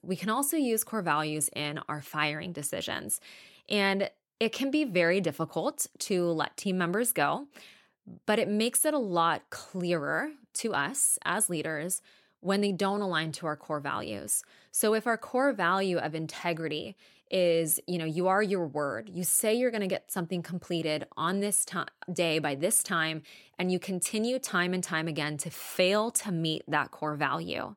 we can also use core values in our firing decisions and it can be very difficult to let team members go but it makes it a lot clearer to us as leaders when they don't align to our core values. So, if our core value of integrity is, you know, you are your word. You say you're going to get something completed on this to- day by this time, and you continue time and time again to fail to meet that core value.